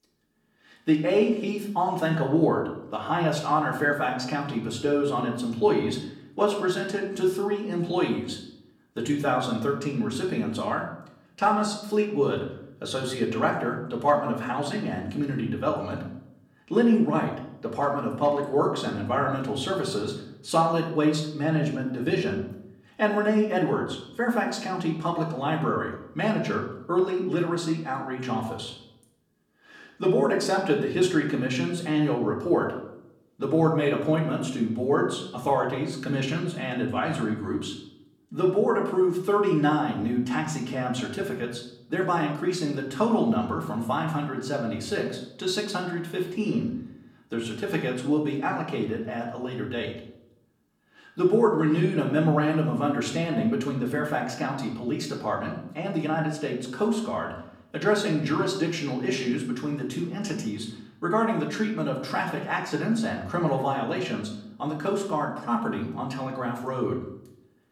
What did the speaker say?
The A. Heath Onthank Award, the highest honor Fairfax County bestows on its employees, was presented to three employees. The 2013 recipients are Thomas Fleetwood, Associate Director, Department of Housing and Community Development, Lenny Wright. Department of Public Works and Environmental Services, Solid Waste Management Division, and Renee Edwards, Fairfax County Public Library, Manager, Early Literacy Outreach Office. The Board accepted the History Commission's annual report. The Board made appointments to boards, authorities, commissions, and advisory groups. The Board approved 39 new taxicab certificates, thereby increasing the total number from 576 to 615. Their certificates will be allocated at a later date. The Board renewed a memorandum of understanding between the Fairfax County Police Department and the United States Coast Guard addressing jurisdictional issues between the two entities regarding the treatment of traffic accidents and criminal violations on the Coast Guard property on Telegraph Road.